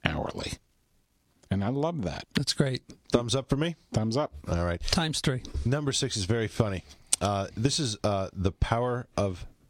hourly, and I love that. That's great. Thumbs up for me? Thumbs up. All right. Times three. Number six is very funny. Uh, this is uh, The Power of